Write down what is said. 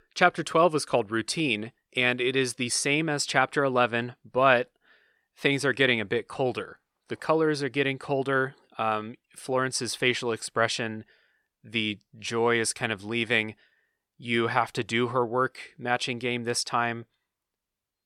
chapter 12 is called routine and it is the same as chapter 11 but things are getting a bit colder the colors are getting colder um Florence's facial expression, the joy is kind of leaving. You have to do her work matching game this time.